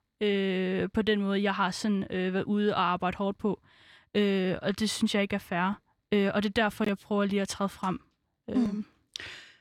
øh, på den måde, jeg har sådan øh, været ude og arbejde hårdt på. Øh, og det synes jeg ikke er fair. Øh, og det er derfor, jeg prøver lige at træde frem. Mm.